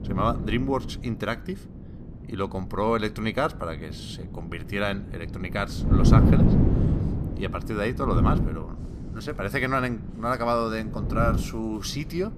Se llamaba DreamWorks Interactive y lo compró Electronic Arts para que se convirtiera en Electronic Arts Los Ángeles. Y a partir de ahí todo lo demás, pero no sé, parece que no han, no han acabado de encontrar su sitio.